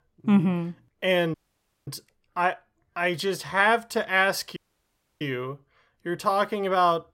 mm-hmm. and I I just have to ask you: you're talking about